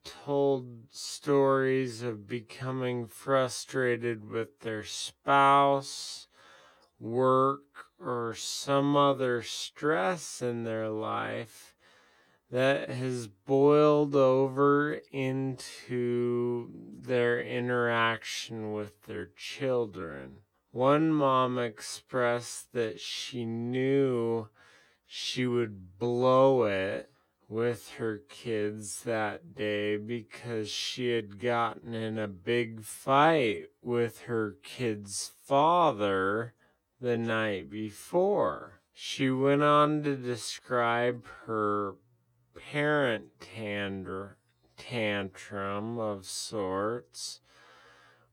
told stories of becoming frustrated with their spouse, work, or some other stress in their life that has boiled over into their interaction with their children. One mom expressed that she knew she would blow it with her kids that day because she had gotten in a big fight with her kid's father the night before. She went on to describe her. Parent tantrum of sorts